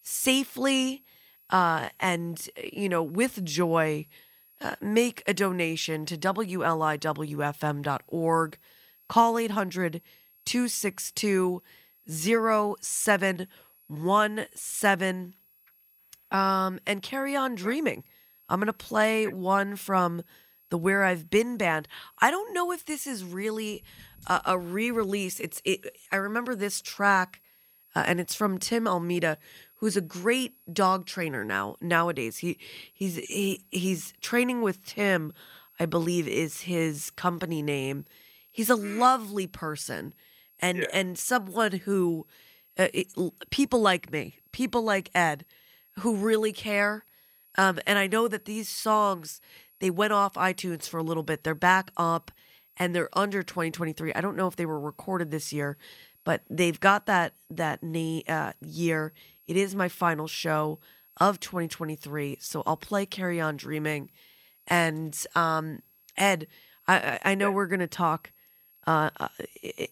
Safely uh, and, you know, with joy, uh, make a donation to WLIWFM.org. Call 800-262-0717 um, and carry on dreaming. I'm going to play one from the Where I've Been band. I don't know if this is really uh, a re-release. It's it, I remember this track, uh, and it's from Tim Almeida. Who's a great dog trainer now? Nowadays, he he's he, he's training with Tim, I believe is his company name. He's a lovely person, and yeah. and someone who uh, it, people like me, people like Ed, who really care. Um, and I know that these songs they went off iTunes for a little bit. They're back up, and they're under twenty twenty three. I don't know if they were recorded this year, but they've got that that na- uh year. It is my final show of 2023 so I'll play Carry On Dreaming and um, Ed I, I know we're going to talk